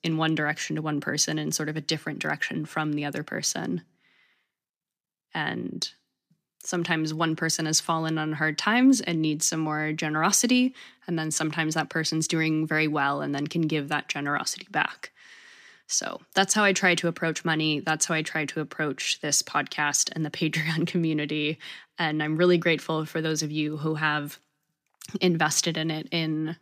in one direction to one person in sort of a different direction from the other person. And sometimes one person has fallen on hard times and needs some more generosity. and then sometimes that person's doing very well and then can give that generosity back. So that's how I try to approach money. That's how I try to approach this podcast and the patreon community. and I'm really grateful for those of you who have invested in it in,